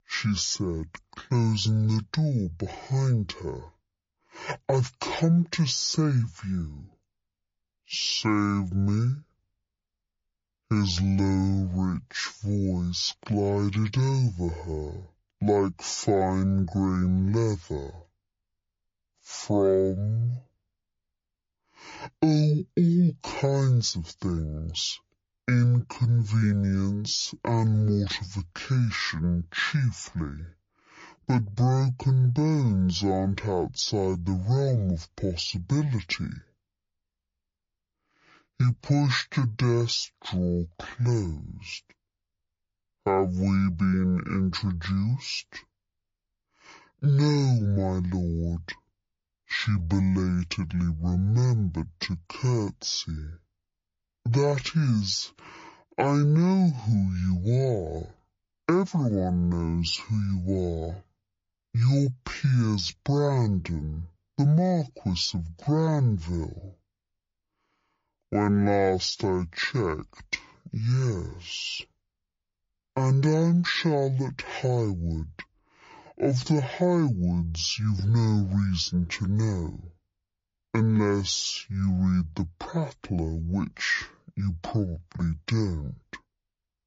she said, closing the door behind her. I've come to save you. Save me? His low rich voice glided over her, like fine grain leather. From Oh all kinds of things, inconvenience and mortification chiefly, but broken bones aren't outside the realm of possibility. He pushed a desk drawer closed. Have we been introduced? No, my lord, she belatedly remembered to curtsy. That is, I know who you are. Everyone knows who you are. Your peers Brandon, the Marquis of Granville. When last I checked, yes. And I'm Charlotte Highwood. Of the Highwoods, you've no reason to know, unless you read The Prattler, which you probably don't.